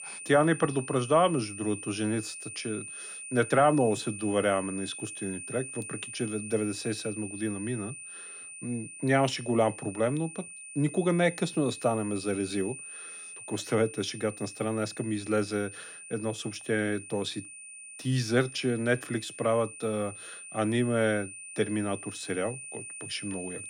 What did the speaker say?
Тя ни предупреждава, между другото, женицата, че не трябва много да се доверяваме на изкуствени трек, въпреки че 97 година мина. Нямаше голям проблем, но пък никога не е късно да станеме за Тук оставете шегата на страна. Днес ми излезе едно съобщение, то си Тизър, че Netflix правят аниме-терминатор сериал, който пък ще много як.